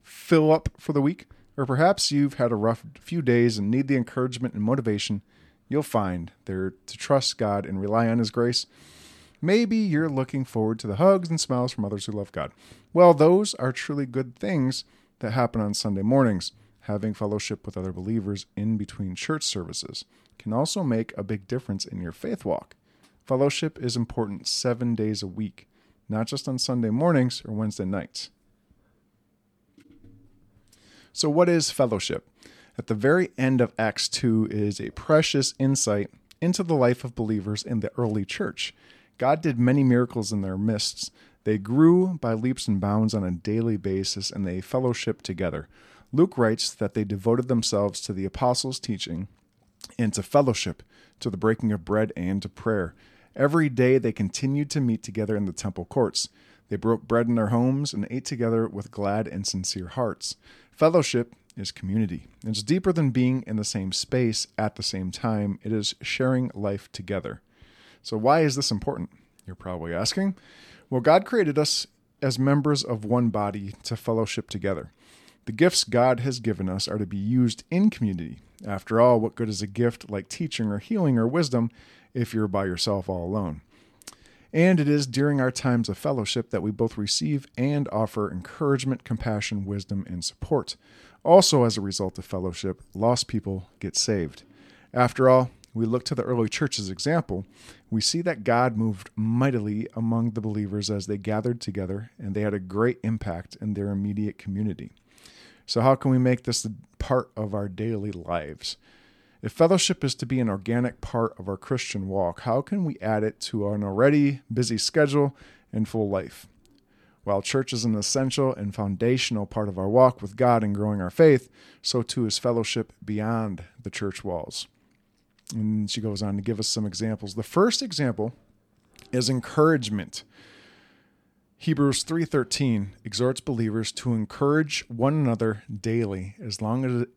fill up for the week? Or perhaps you've had a rough few days and need the encouragement and motivation you'll find there to trust God and rely on His grace? Maybe you're looking forward to the hugs and smiles from others who love God. Well, those are truly good things that happen on Sunday mornings. Having fellowship with other believers in between church services can also make a big difference in your faith walk. Fellowship is important seven days a week, not just on Sunday mornings or Wednesday nights. So, what is fellowship? At the very end of Acts 2 is a precious insight into the life of believers in the early church. God did many miracles in their midst. They grew by leaps and bounds on a daily basis and they fellowship together. Luke writes that they devoted themselves to the apostles' teaching and to fellowship, to the breaking of bread and to prayer. Every day they continued to meet together in the temple courts. They broke bread in their homes and ate together with glad and sincere hearts. Fellowship is community. It's deeper than being in the same space at the same time. It is sharing life together. So, why is this important? You're probably asking. Well, God created us as members of one body to fellowship together. The gifts God has given us are to be used in community. After all, what good is a gift like teaching or healing or wisdom if you're by yourself all alone? And it is during our times of fellowship that we both receive and offer encouragement, compassion, wisdom, and support. Also, as a result of fellowship, lost people get saved. After all, we look to the early church's example, we see that God moved mightily among the believers as they gathered together and they had a great impact in their immediate community. So how can we make this a part of our daily lives? If fellowship is to be an organic part of our Christian walk, how can we add it to an already busy schedule and full life? While church is an essential and foundational part of our walk with God and growing our faith, so too is fellowship beyond the church walls and she goes on to give us some examples. The first example is encouragement. Hebrews 3:13 exhorts believers to encourage one another daily as long